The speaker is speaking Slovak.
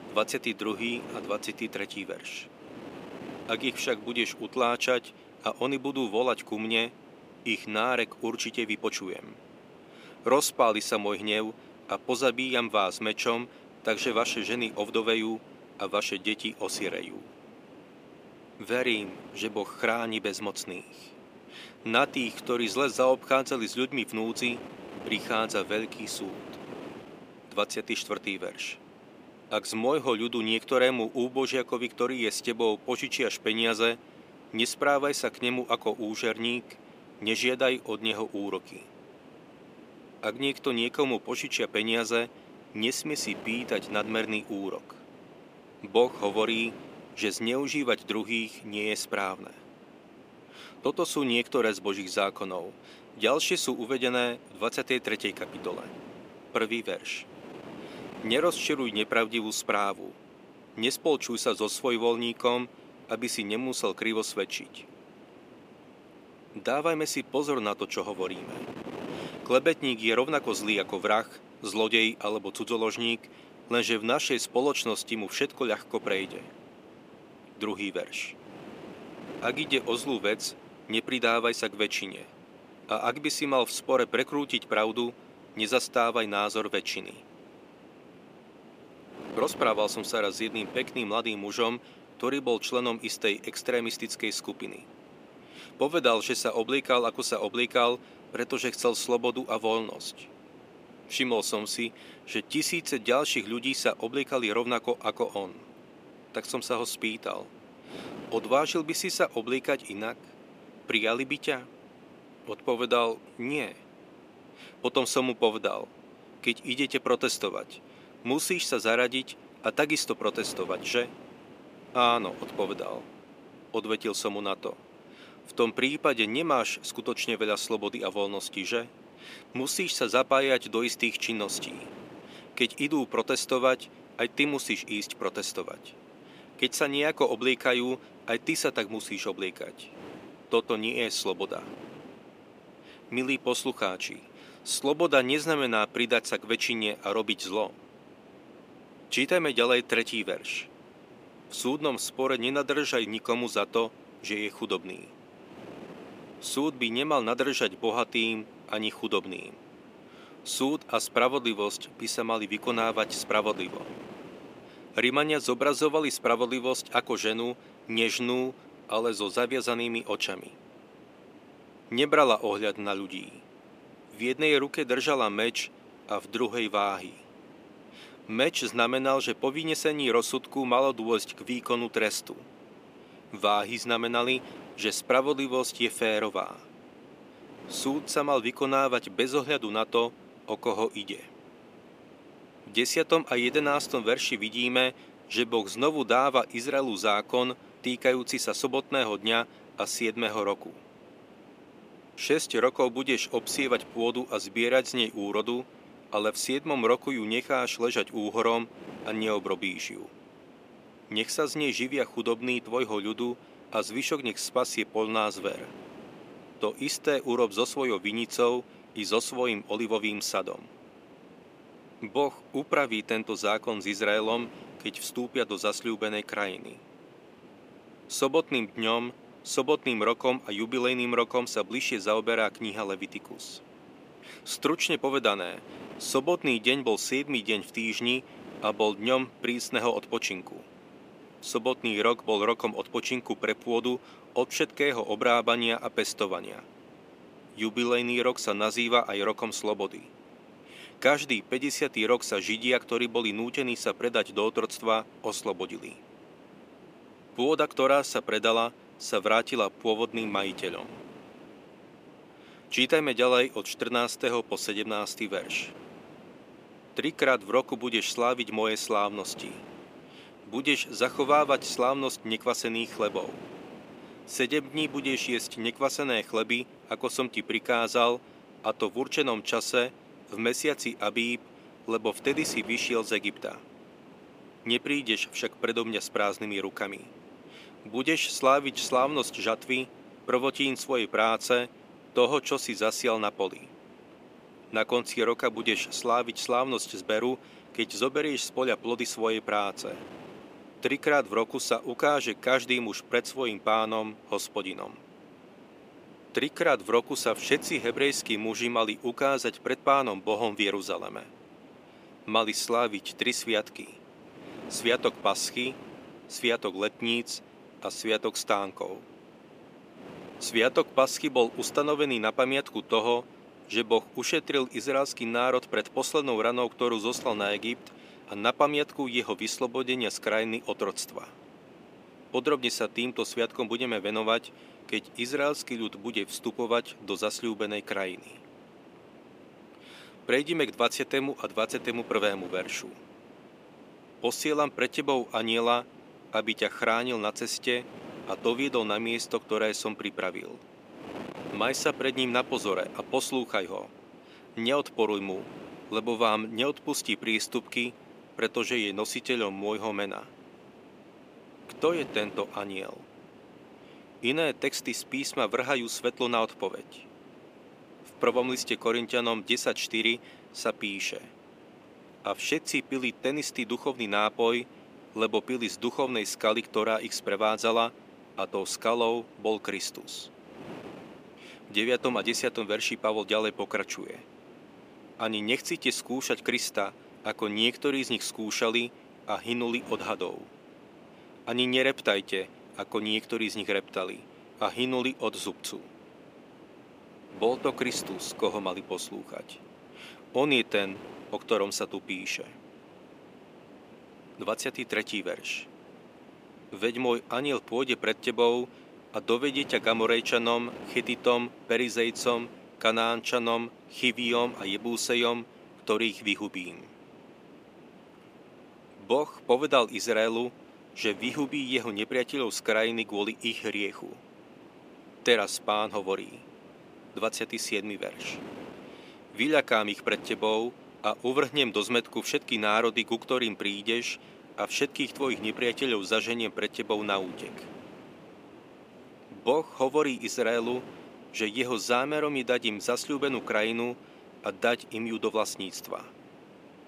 22. a 23. verš Ak ich však budeš utláčať, a oni budú volať ku mne, ich nárek určite vypočujem. Rozpáli sa môj hnev a pozabíjam vás mečom, takže vaše ženy ovdovejú a vaše deti osirejú. Verím, že Boh chráni bezmocných. Na tých, ktorí zle zaobchádzali s ľuďmi v núdzi, prichádza veľký súd. 24. verš Ak z môjho ľudu niektorému úbožiakovi, ktorý je s tebou, požičiaš peniaze, Nesprávaj sa k nemu ako úžerník, nežiadaj od neho úroky. Ak niekto niekomu pošičia peniaze, nesmie si pýtať nadmerný úrok. Boh hovorí, že zneužívať druhých nie je správne. Toto sú niektoré z božích zákonov. Ďalšie sú uvedené v 23. kapitole. Prvý verš. Nerozširuj nepravdivú správu, nespolčuj sa so svojvolníkom aby si nemusel krivo svedčiť. Dávajme si pozor na to, čo hovoríme. Klebetník je rovnako zlý ako vrah, zlodej alebo cudzoložník, lenže v našej spoločnosti mu všetko ľahko prejde. Druhý verš. Ak ide o zlú vec, nepridávaj sa k väčšine. A ak by si mal v spore prekrútiť pravdu, nezastávaj názor väčšiny. Rozprával som sa raz s jedným pekným mladým mužom, ktorý bol členom istej extrémistickej skupiny. Povedal, že sa obliekal ako sa obliekal, pretože chcel slobodu a voľnosť. Všimol som si, že tisíce ďalších ľudí sa obliekali rovnako ako on. Tak som sa ho spýtal: Odvážil by si sa obliekať inak? Prijali by ťa? Odpovedal: Nie. Potom som mu povedal: Keď idete protestovať, musíš sa zaradiť a takisto protestovať, že. Áno, odpovedal. Odvetil som mu na to. V tom prípade nemáš skutočne veľa slobody a voľnosti, že? Musíš sa zapájať do istých činností. Keď idú protestovať, aj ty musíš ísť protestovať. Keď sa nejako obliekajú, aj ty sa tak musíš obliekať. Toto nie je sloboda. Milí poslucháči, sloboda neznamená pridať sa k väčšine a robiť zlo. Čítame ďalej tretí verš. V súdnom spore nenadržaj nikomu za to, že je chudobný. Súd by nemal nadržať bohatým ani chudobným. Súd a spravodlivosť by sa mali vykonávať spravodlivo. Rimania zobrazovali spravodlivosť ako ženu, nežnú, ale so zaviazanými očami. Nebrala ohľad na ľudí. V jednej ruke držala meč a v druhej váhy meč znamenal, že po vynesení rozsudku malo dôjsť k výkonu trestu. Váhy znamenali, že spravodlivosť je férová. Súd sa mal vykonávať bez ohľadu na to, o koho ide. V 10. a 11. verši vidíme, že Boh znovu dáva Izraelu zákon týkajúci sa sobotného dňa a 7. roku. Šesť rokov budeš obsievať pôdu a zbierať z nej úrodu, ale v siedmom roku ju necháš ležať úhorom a neobrobíš ju. Nech sa z nej živia chudobný tvojho ľudu a zvyšok nech spasie polná zver. To isté urob so svojou vinicou i so svojím olivovým sadom. Boh upraví tento zákon s Izraelom, keď vstúpia do zasľúbenej krajiny. Sobotným dňom, sobotným rokom a jubilejným rokom sa bližšie zaoberá kniha Leviticus. Stručne povedané, Sobotný deň bol 7. deň v týždni a bol dňom prísneho odpočinku. Sobotný rok bol rokom odpočinku pre pôdu od všetkého obrábania a pestovania. Jubilejný rok sa nazýva aj rokom slobody. Každý 50. rok sa židia, ktorí boli nútení sa predať do otroctva, oslobodili. Pôda, ktorá sa predala, sa vrátila pôvodným majiteľom. Čítajme ďalej od 14. po 17. verš. Trikrát v roku budeš sláviť moje slávnosti. Budeš zachovávať slávnosť nekvasených chlebov. Sedem dní budeš jesť nekvasené chleby, ako som ti prikázal, a to v určenom čase v mesiaci Abíb, lebo vtedy si vyšiel z Egypta. Neprídeš však predo mňa s prázdnymi rukami. Budeš sláviť slávnosť žatvy, prvotín svojej práce, toho, čo si zasial na poli. Na konci roka budeš sláviť slávnosť zberu, keď zoberieš z poľa plody svojej práce. Trikrát v roku sa ukáže každý muž pred svojim pánom, hospodinom. Trikrát v roku sa všetci hebrejskí muži mali ukázať pred pánom Bohom v Jeruzaleme. Mali sláviť tri sviatky. Sviatok paschy, sviatok letníc a sviatok stánkov. Sviatok paschy bol ustanovený na pamiatku toho, že Boh ušetril izraelský národ pred poslednou ranou, ktorú zoslal na Egypt a na pamiatku jeho vyslobodenia z krajiny otroctva. Podrobne sa týmto sviatkom budeme venovať, keď izraelský ľud bude vstupovať do zasľúbenej krajiny. Prejdime k 20. a 21. veršu. Posielam pre tebou aniela, aby ťa chránil na ceste a doviedol na miesto, ktoré som pripravil. Maj sa pred ním na pozore a poslúchaj ho. Neodporuj mu, lebo vám neodpustí prístupky, pretože je nositeľom môjho mena. Kto je tento aniel? Iné texty z písma vrhajú svetlo na odpoveď. V prvom liste Korintianom 10.4 sa píše A všetci pili ten istý duchovný nápoj, lebo pili z duchovnej skaly, ktorá ich sprevádzala, a tou skalou bol Kristus. V 9. a 10. verši Pavol ďalej pokračuje. Ani nechcíte skúšať Krista, ako niektorí z nich skúšali a hinuli od hadov. Ani nereptajte, ako niektorí z nich reptali a hinuli od zubcu. Bol to Kristus, koho mali poslúchať. On je ten, o ktorom sa tu píše. 23. verš Veď môj aniel pôjde pred tebou, a dovede ťa Gamorejčanom, Chetitom, Perizejcom, Kanánčanom, Chivijom a Jebúsejom, ktorých vyhubím. Boh povedal Izraelu, že vyhubí jeho nepriateľov z krajiny kvôli ich riechu. Teraz pán hovorí. 27. verš Vyľakám ich pred tebou a uvrhnem do zmetku všetky národy, ku ktorým prídeš, a všetkých tvojich nepriateľov zaženiem pred tebou na útek. Boh hovorí Izraelu, že jeho zámerom je dať im zasľúbenú krajinu a dať im ju do vlastníctva.